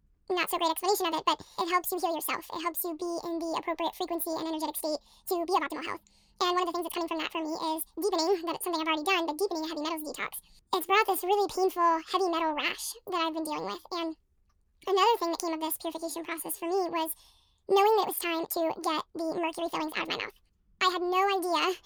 not so great explanation of it but it helps you heal yourself it helps you be in the appropriate frequency and energetic state to be of optimal health and one of the things that's coming from that for me is deepening that it's something i've already done but deepening a heavy metals detox it's brought this really painful, heavy metal rash that I've been dealing with. And another thing that came of this purification process for me was knowing that it was time to get the mercury fillings out of my mouth. I had no idea